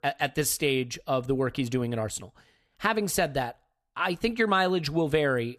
at, at this stage of the work he's doing at arsenal having said that i think your mileage will vary